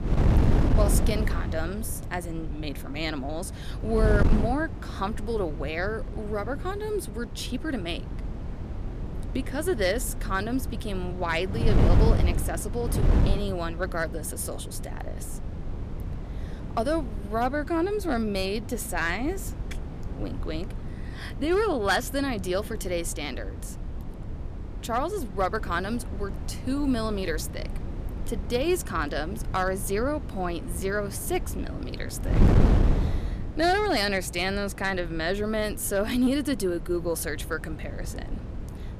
While skin condoms, as in made from animals, were more comfortable to wear, rubber condoms were cheaper to make. Because of this, condoms became widely available and accessible to anyone regardless of social status. Although rubber condoms were made to size, wink wink they were less than ideal for today's standards. Charles's rubber condoms were two millimeters thick. today's condoms are 0.06 millimeters thick Now I don't really understand those kind of measurements so I needed to do a Google search for a comparison